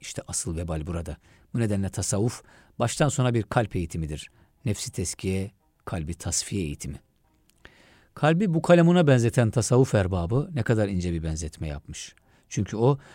işte asıl vebal burada. Bu nedenle tasavvuf baştan sona bir kalp eğitimidir. Nefsi teskiye kalbi tasfiye eğitimi. Kalbi bu kalemuna benzeten tasavvuf erbabı ne kadar ince bir benzetme yapmış. Çünkü o